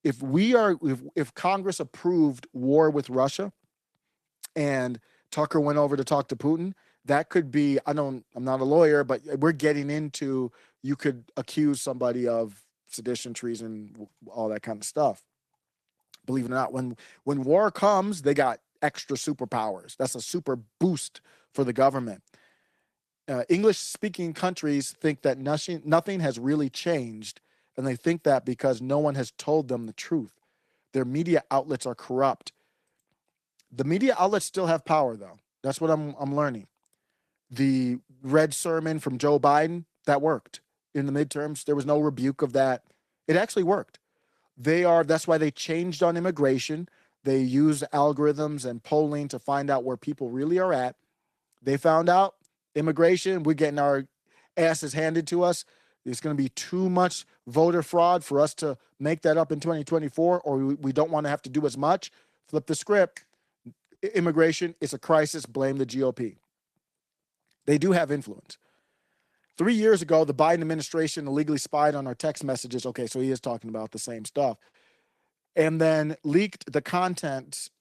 if we are if, if congress approved war with russia and tucker went over to talk to putin that could be i don't i'm not a lawyer but we're getting into you could accuse somebody of Sedition, treason, all that kind of stuff. Believe it or not, when when war comes, they got extra superpowers. That's a super boost for the government. Uh, English-speaking countries think that nothing nothing has really changed, and they think that because no one has told them the truth, their media outlets are corrupt. The media outlets still have power, though. That's what I'm I'm learning. The red sermon from Joe Biden that worked. In the midterms, there was no rebuke of that. It actually worked. They are, that's why they changed on immigration. They use algorithms and polling to find out where people really are at. They found out immigration, we're getting our asses handed to us. It's going to be too much voter fraud for us to make that up in 2024, or we don't want to have to do as much. Flip the script immigration is a crisis. Blame the GOP. They do have influence. 3 years ago the Biden administration illegally spied on our text messages. Okay, so he is talking about the same stuff. And then leaked the content